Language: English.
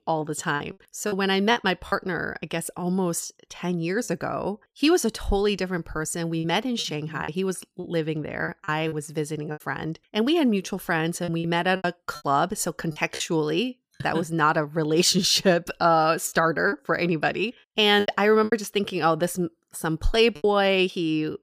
all the time. So, when I met my partner, I guess almost 10 years ago, he was a totally different person. We met in Shanghai. He was living there. I was visiting a friend and we had mutual friends and we met at a club. So, contextually, that was not a relationship uh, starter for anybody. And I remember just thinking, oh, this some Playboy he